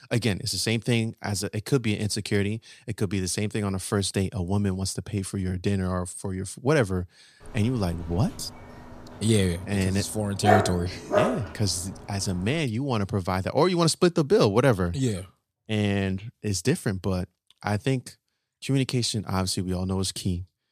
Again, it's the same thing as a, it could be an insecurity. It could be the same thing on a first date. A woman wants to pay for your dinner or for your whatever. And you're like, what? Yeah, and it, it's foreign territory. yeah, because as a man, you want to provide that, or you want to split the bill, whatever. Yeah, and it's different. But I think communication, obviously, we all know is key.